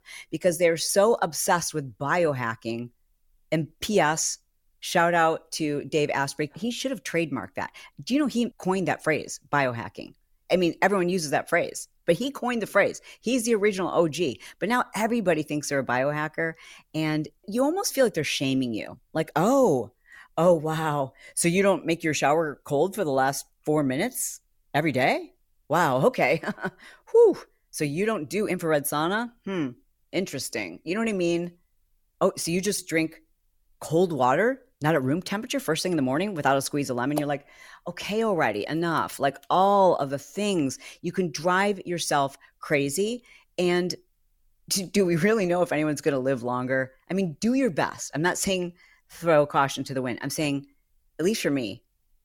because they're so obsessed with biohacking. And P.S. Shout out to Dave Asprey. He should have trademarked that. Do you know he coined that phrase, biohacking? I mean, everyone uses that phrase, but he coined the phrase. He's the original OG. But now everybody thinks they're a biohacker. And you almost feel like they're shaming you. Like, oh, oh, wow. So you don't make your shower cold for the last four minutes every day? Wow. Okay. Whew. So you don't do infrared sauna? Hmm. Interesting. You know what I mean? Oh, so you just drink cold water? Not at room temperature, first thing in the morning without a squeeze of lemon, you're like, okay, already, enough. Like all of the things you can drive yourself crazy. And do we really know if anyone's going to live longer? I mean, do your best. I'm not saying throw caution to the wind. I'm saying, at least for me,